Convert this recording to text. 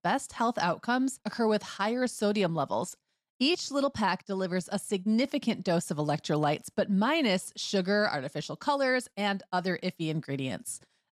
best health outcomes occur with higher sodium levels. Each little pack delivers a significant dose of electrolytes, but minus sugar, artificial colors, and other iffy ingredients.